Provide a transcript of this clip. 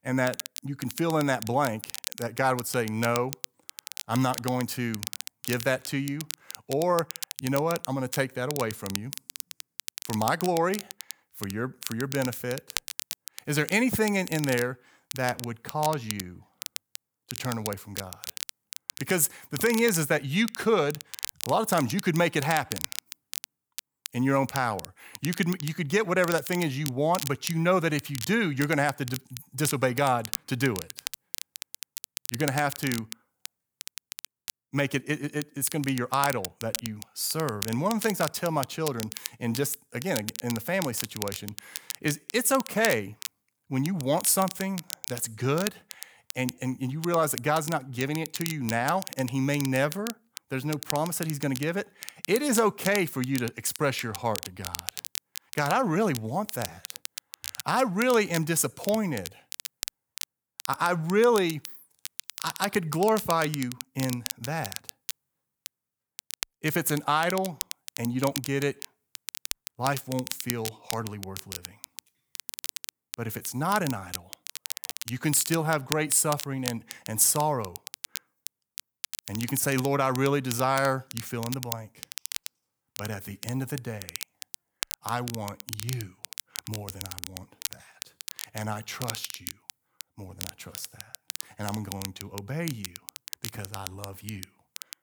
and that you can fill in that blank that god would say no i'm not going to give that to you or you know what i'm going to take that away from you for my glory for your for your benefit is there anything in, in there that would cause you to turn away from God, because the thing is is that you could, a lot of times you could make it happen in your own power. You could You could get whatever that thing is you want, but you know that if you do, you're going to have to d- disobey God to do it. You're going to have to make it, it, it it's going to be your idol that you serve. And one of the things I tell my children, and just again, in the family situation, is it's okay when you want something that's good and, and, and you realize that god's not giving it to you now and he may never there's no promise that he's going to give it it is okay for you to express your heart to god god i really want that i really am disappointed i, I really I, I could glorify you in that if it's an idol and you don't get it life won't feel hardly worth living but if it's not an idol you can still have great suffering and, and sorrow. And you can say, Lord, I really desire you fill in the blank. But at the end of the day, I want you more than I want that. And I trust you more than I trust that. And I'm going to obey you because I love you